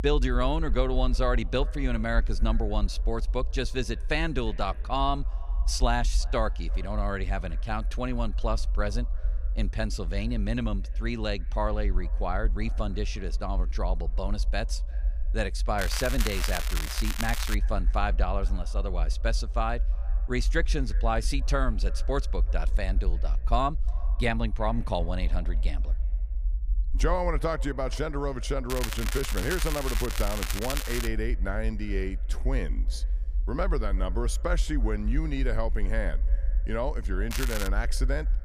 build your own or go to ones already built for you in america's number one sports book just visit fanduel.com slash starkey if you don't already have an account 21 plus present in Pennsylvania, minimum three-leg parlay required. Refund issued as is non-drawable bonus bets that expire seven days after receipt. Max refund five dollars unless otherwise specified. Restrictions apply. See terms at sportsbook.fanduel.com. Gambling problem? Call one-eight hundred GAMBLER. Joe, I want to talk to you about Shenderovich, Djokovic, and Fishman. Here's a number to put down. It's one-eight-eight-eight-ninety-eight Twins. Remember that number, especially when you need a helping hand. You know, if you're injured in an accident,